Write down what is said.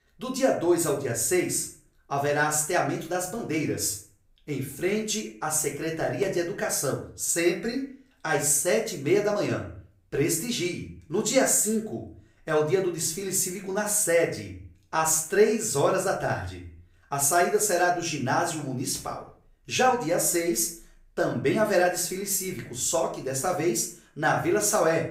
do dia 2 ao dia 6 haverá hasteamento das bandeiras em frente à Secretaria de Educação, sempre às 7h30 da manhã, prestigi. No dia 5 é o dia do desfile cívico na sede, às 3 horas da tarde. A saída será do Ginásio Municipal. Já o dia 6, também haverá desfile cívico, só que desta vez na Vila Saué,